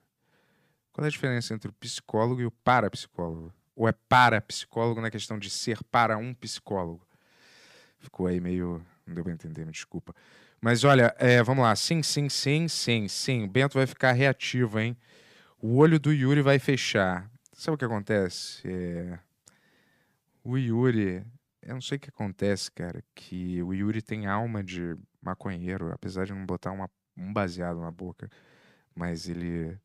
Qual é a diferença entre o psicólogo e o parapsicólogo? Ou é parapsicólogo na questão de ser para um psicólogo? Ficou aí meio. Não deu pra entender, me desculpa. Mas olha, é, vamos lá. Sim, sim, sim, sim, sim. O Bento vai ficar reativo, hein? O olho do Yuri vai fechar. Sabe o que acontece? É... O Yuri. Eu não sei o que acontece, cara. Que o Yuri tem alma de maconheiro, apesar de não botar uma... um baseado na boca. Mas ele,